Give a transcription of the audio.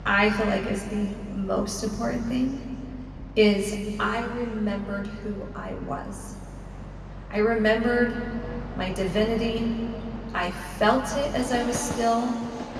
I feel like is the most important thing. Is I remembered who I was. I remembered my divinity. I felt it as I was still